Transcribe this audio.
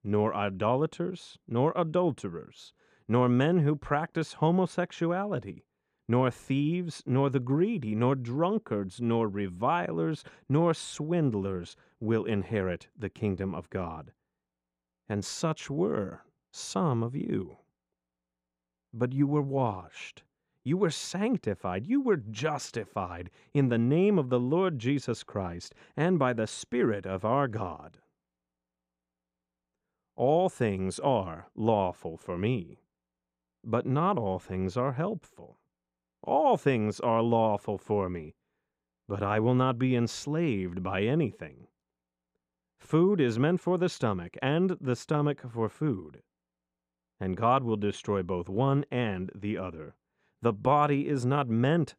Nor idolaters, nor adulterers, nor men who practise homosexuality, nor thieves, nor the greedy, nor drunkards, nor revilers, nor swindlers will inherit the kingdom of God. And such were some of you. But you were washed, you were sanctified, you were justified, in the name of the Lord Jesus Christ and by the Spirit of our God. All things are lawful for me, but not all things are helpful. All things are lawful for me, but I will not be enslaved by anything. Food is meant for the stomach, and the stomach for food, and God will destroy both one and the other. The body is not meant